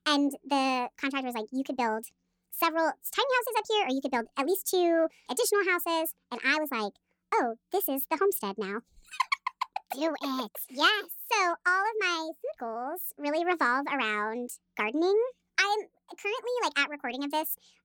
And the contractor was like, you could build several tiny houses up here, or you could build at least two additional houses. And I was like, oh this is the homestead now do it yes so all of my food goals really revolve around gardening i'm currently like at recording of this